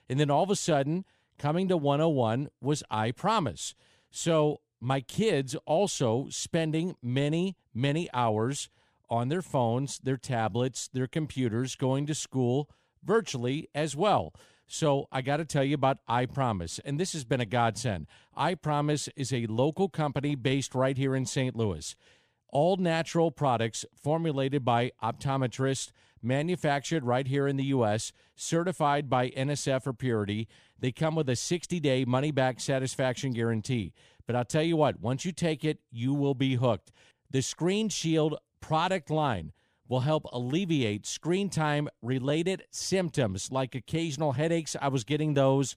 And then all of a sudden, coming to 101 was I Promise. So my kids also spending many, many hours on their phones, their tablets, their computers going to school virtually as well. So, I got to tell you about I Promise, and this has been a godsend. I Promise is a local company based right here in St. Louis. All natural products formulated by optometrist, manufactured right here in the US, certified by NSF or purity. They come with a 60-day money back satisfaction guarantee. But I'll tell you what, once you take it, you will be hooked. The screen shield product line will help alleviate screen time related symptoms like occasional headaches i was getting those